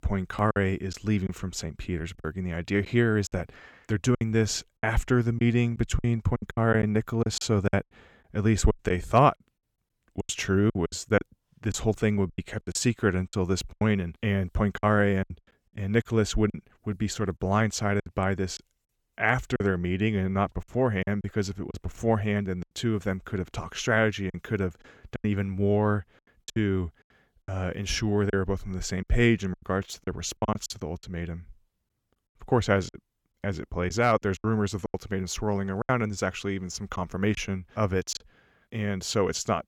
poincaré is leaving from st. petersburg. and the idea here is that they're doing this after the meeting between poincaré and nicholas, so that at least what they thought was true was that. This whole thing would be kept a secret until this point, and, and Poincaré and, and Nicholas wouldn't would be sort of blindsided by this after their meeting and not beforehand. Because if it was beforehand, and the two of them could have talked strategy and could have done even more to uh, ensure they were both on the same page in regards to their response to the ultimatum. Of course, as it as it plays out, there's rumors of the ultimatum swirling around, and there's actually even some confirmation of it. And so it's not